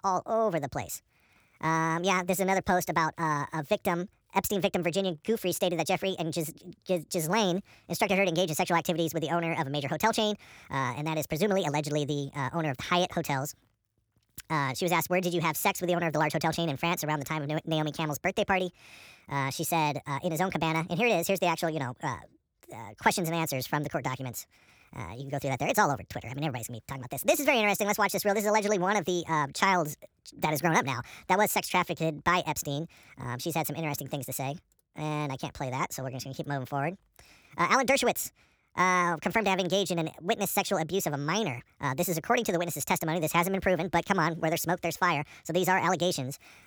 all over the place. Um yeah, this is another post about uh a victim, Epstein victim Virginia Goofree stated that Jeffrey and just, Gis, Gis, Gis, Gis Lane instructed her to engage in sexual activities with the owner of a major hotel chain uh, and that is presumably allegedly the uh, owner of the hyatt hotels uh, she was asked where did you have sex with the owner of the large hotel chain in france around the time of naomi campbell's birthday party uh, she said uh, in his own cabana and here it is here's the actual you know uh, uh, questions and answers from the court documents uh, you can go through that there it's all over twitter i mean everybody's gonna be talking about this this is very interesting let's watch this real this is allegedly one of the uh child's that has grown up now that was sex trafficked by epstein um, she's had some interesting things to say and i can't play that so we're just gonna keep moving forward uh, alan dershowitz uh, confirmed to have engaged in an witnessed sexual abuse of a minor uh, this is according to the witness's testimony this hasn't been proven but come on where there's smoke there's fire so these are allegations